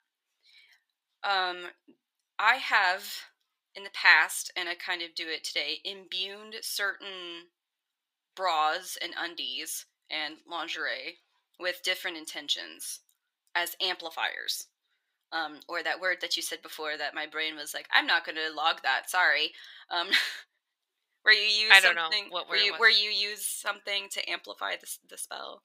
Um, I have, in the past, and I kind of do it today, imbued certain bras and undies and lingerie with different intentions as amplifiers. Um, or that word that you said before that my brain was like, I'm not going to log that. Sorry. Um, where you use I don't know what word where, you, it was. where you use something to amplify the, the spell,